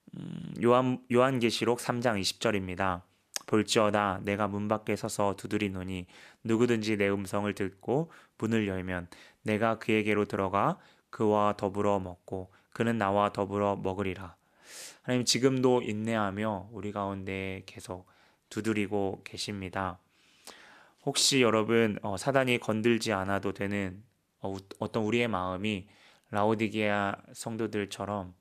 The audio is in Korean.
요한 요한계시록 삼장 이십절입니다. 볼지어다 내가 문 밖에 서서 두드리노니 누구든지 내 음성을 듣고 문을 열면 내가 그에게로 들어가 그와 더불어 먹고 그는 나와 더불어 먹으리라. 하나님 지금도 인내하며 우리 가운데 계속 두드리고 계십니다. 혹시 여러분 사단이 건들지 않아도 되는 어떤 우리의 마음이 라오디게아 성도들처럼?